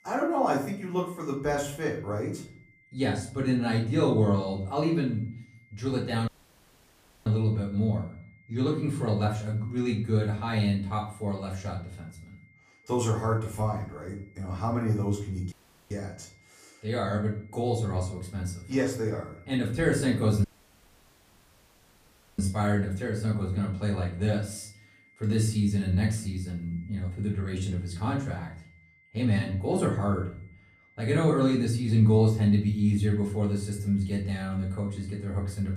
i don't know i think you look for the best fit right yes but in an ideal world i'll even drill it down a little bit more you're looking for a left a really good high end top 4 left shot defenseman those are hard to find right you know how many of those can you get they are, but goals are also expensive. Yes, they are. And if Tarasenko is inspired, and if Tarasenko is going to play like this for this season and next season, you know, through the duration of his contract, hey man, goals are hard. Like I know early in the season, goals tend to be easier before the systems get down and the coaches get their hooks into